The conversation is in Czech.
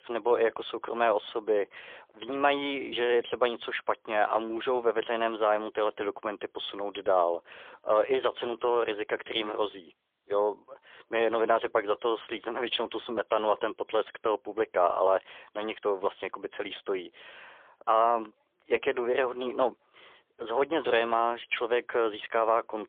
nebo i jako soukromé osoby, vnímají, že je třeba něco špatně a můžou ve veřejném zájmu tyhle dokumenty posunout dál. I za cenu toho rizika, který jim hrozí. Jo, my novináři pak za to slízneme většinou tu smetanu a ten potlesk toho publika, ale na nich to vlastně jako by celý stojí. A jak je důvěryhodný, no. Z hodně zdrojů že člověk získává